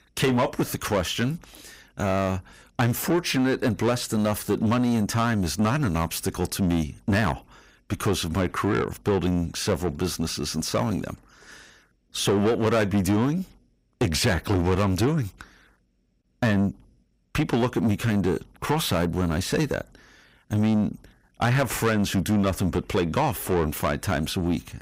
came up with the question, uh, I'm fortunate and blessed enough that money and time is not an obstacle to me now because of my career of building several businesses and selling them. So, what would I be doing? Exactly what I'm doing and people look at me kind of cross-eyed when i say that i mean i have friends who do nothing but play golf four and five times a week